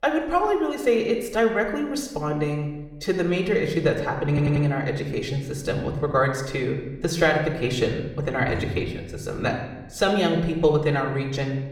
I would probably really say it's directly responding to the major issue that's happening in our education system with regards to the stratification within our mm-hmm. education system that some young people within our region.